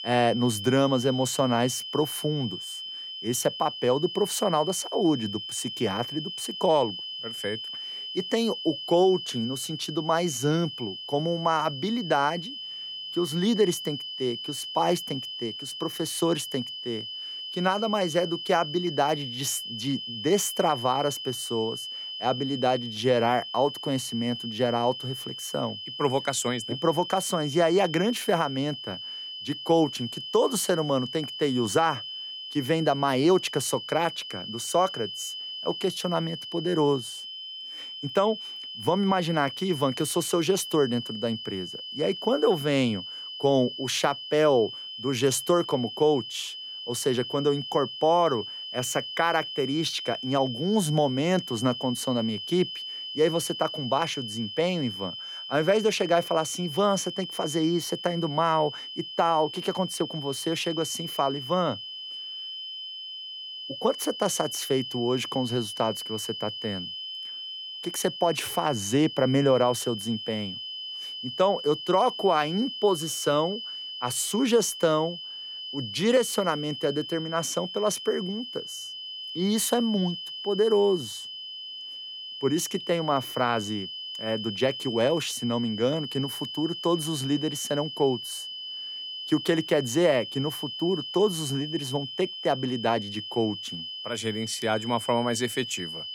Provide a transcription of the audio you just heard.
é, nos dramas emocionais profundos. Esse é papel do profissional da saúde, do psiquiatra e do psicólogo. Perfeito. E tem o coaching no sentido mais amplo, como uma habilidade que os líderes têm que ter, que os pais têm que ter, que os professores têm que ter. Que nada mais é do que a habilidade de, de destravar as pessoas, é a habilidade de gerar autoconhecimento, de gerar autorreflexão. E provocações, né? E provocações. E aí a grande ferramenta de coaching que todo ser humano tem que ter e usar, que vem da maêutica socrática do Sócrates, é o questionamento poderoso. Então, vamos imaginar aqui, Ivan, que eu sou seu gestor dentro da empresa. E aí, quando eu venho com o chapéu do gestor como coach, ou seja, quando eu incorporo essa característica em alguns momentos na condução da minha equipe, e aí você tá com baixo desempenho, Ivan. Ao invés de eu chegar e falar assim, Ivan, você tem que fazer isso, você está indo mal e tal, o que aconteceu com você? Eu chego assim e falo, Ivan, o quanto você está satisfeito hoje com os resultados que você está tendo? O que você pode fazer para melhorar o seu desempenho? Então, eu troco a imposição, a sugestão, o direcionamento e a determinação pelas perguntas e isso é muito poderoso. Por isso que tem uma frase é, do Jack Welch, se não me engano, que no futuro todos os líderes serão coaches. Que o que ele quer dizer é que no futuro todos os líderes vão ter que ter habilidade de coaching para gerenciar de uma forma mais efetiva.